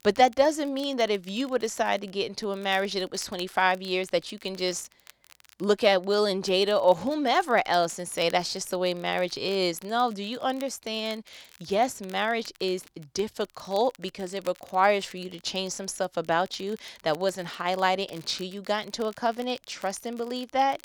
But that doesn't mean that if you would decide to get into a marriage and it was 25 years, that you can just. Look at Will and Jada or whomever else and say that's just the way marriage is. No, do you understand? Yes, marriage is difficult because it requires for you to change some stuff about you that wasn't highlighted until you got into a covenant. Trust and believe that.